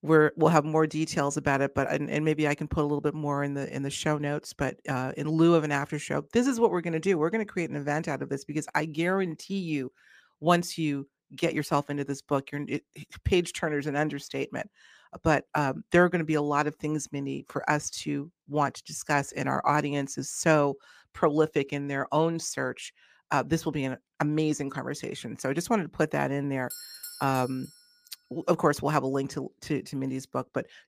we're, we'll have more details about it, but and, and maybe I can put a little bit more in the in the show notes. But uh, in lieu of an after show, this is what we're going to do. We're going to create an event out of this because I guarantee you, once you get yourself into this book, page turner is an understatement. But um, there are going to be a lot of things, Mindy, for us to want to discuss, and our audience is so prolific in their own search. Uh, this will be an amazing conversation. So I just wanted to put that in there. Um, of course we'll have a link to to to Mindy's book but